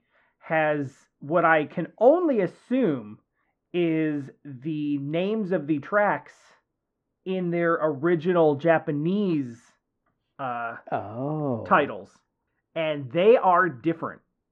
has what i can only assume is the names of the tracks in their original japanese uh, oh. titles and they are different